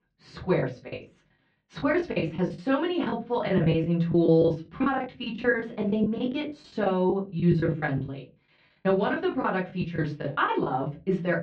Squarespace. Squarespace has so many helpful and amazing tools, product features, and they make it so user friendly. Now, one of the product features that I love is their